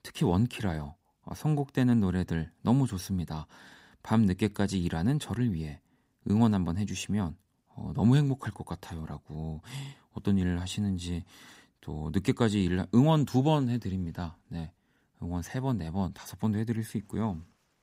특히 원키라요 선곡되는 노래들 너무 좋습니다 밤 늦게까지 일하는 저를 위해 응원 한번 해주시면 어, 너무 행복할 것 같아요 라고 어떤 일을 하시는지 또 늦게까지 일한 응원 두번 해드립니다 네 이건 세번네번 다섯 번도 해드릴 수 있고요.